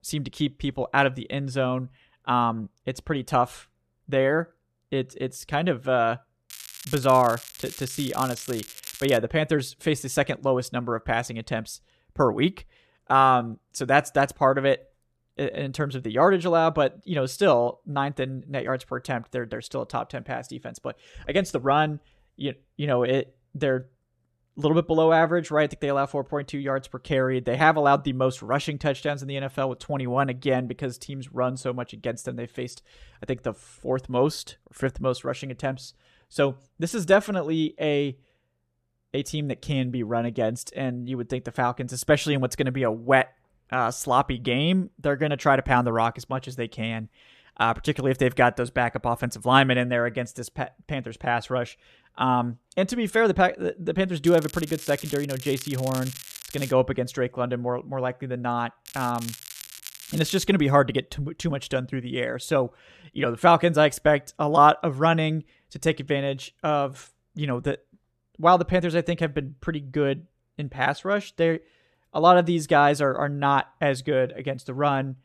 seem to keep people out of the end zone. Um, it's pretty tough there. It's it's kind of uh, bizarre to to see, honestly. But yeah, the Panthers face the second lowest number of passing attempts per week. Um, so that's that's part of it. In terms of the yardage allowed, but you know, still ninth in net yards per attempt, they're they're still a top ten pass defense. But against the run, you, you know it, they're a little bit below average, right? I think they allow four point two yards per carry. They have allowed the most rushing touchdowns in the NFL with twenty one again because teams run so much against them. They faced, I think, the fourth most fifth most rushing attempts. So this is definitely a a team that can be run against, and you would think the Falcons, especially in what's going to be a wet. Uh, sloppy game, they're going to try to pound the rock as much as they can, uh, particularly if they've got those backup offensive linemen in there against this pa- Panthers pass rush. Um, and to be fair, the pa- the Panthers do have a pretty good secondary. You know, JC Horn is going to go up against Drake London more more likely than not. Um, and it's just going to be hard to get too, too much done through the air. So, you know, the Falcons, I expect a lot of running to take advantage of, you know, that while the Panthers, I think, have been pretty good in pass rush, they're a lot of these guys are are not as good against the run.